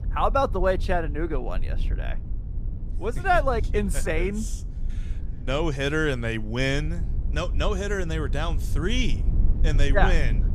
how about the way chattanooga won yesterday wasn't that like yes. insane no hitter and they win no no hitter and they were down three and they yeah. win